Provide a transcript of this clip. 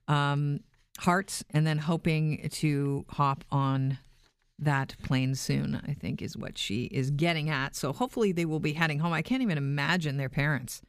Um, hearts, and then hoping to hop on. That plane soon, I think, is what she is getting at. So hopefully, they will be heading home. I can't even imagine their parents.